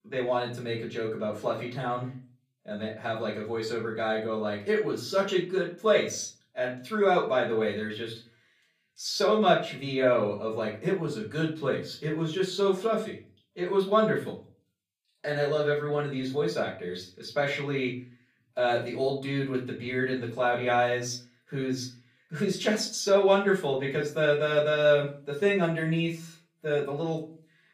they wanted to make a joke about Fluffy Town, and they have like a voiceover guy go like, "It was such a good place." And throughout, by the way, there's just. So much VO of like, it was a good place. It was just so fluffy. It was wonderful. And I love every one of these voice actors, especially uh, the old dude with the beard and the cloudy eyes, who's who's just so wonderful because the the the, the thing underneath the, the little